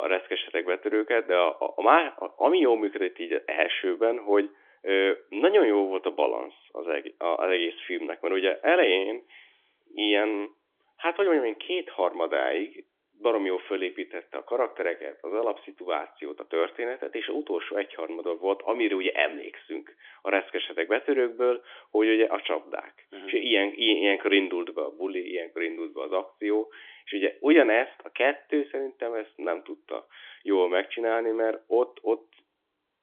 reszkesetek betörőket, de a, a, a, ami jó működött így elsőben, hogy nagyon jó volt a balansz az egész, az egész filmnek, mert ugye elején ilyen, hát hogy mondjam én kétharmadáig, barom jó fölépítette a karaktereket, az alapszituációt, a történetet, és az utolsó egyharmada volt, amire ugye emlékszünk a reszkesetek betörőkből, hogy ugye a csapdák. Uh-huh. És ilyen, ilyen, ilyenkor indult be a buli, ilyenkor indult be az akció, és ugye ugyanezt a kettő szerintem ezt nem tudta jól megcsinálni, mert ott, ott